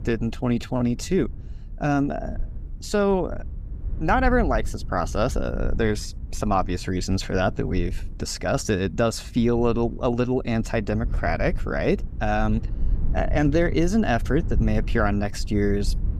in twenty twenty two. So not everyone likes this process. Uh, there's some obvious reasons for that that we've discussed. It does feel a little a little anti-democratic. Right. Um, and there is an effort that may appear on next year's